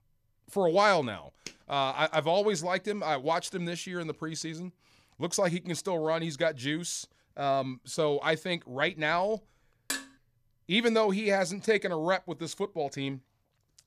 for a while now. Uh, I, I've always liked him. I watched him this year in the preseason. Looks like he can still run. He's got juice. Um, so I think right now, even though he hasn't taken a rep with this football team.